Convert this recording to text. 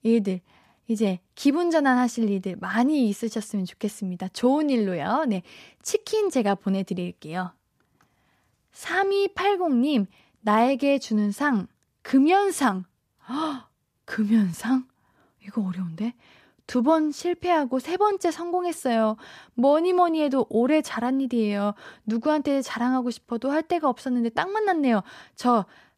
일들, 이제 기분전환 하실 일들 많이 있으셨으면 좋겠습니다. 좋은 일로요. 네. 치킨 제가 보내드릴게요. 3280님, 나에게 주는 상, 금연상. 아 금연상? 이거 어려운데? 두번 실패하고 세 번째 성공했어요. 뭐니뭐니 뭐니 해도 오래 잘한 일이에요. 누구한테 자랑하고 싶어도 할 데가 없었는데 딱 만났네요.